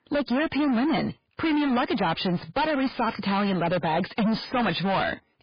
like European linen, premium luggage options, buttery soft Italian leather bags, and so much more.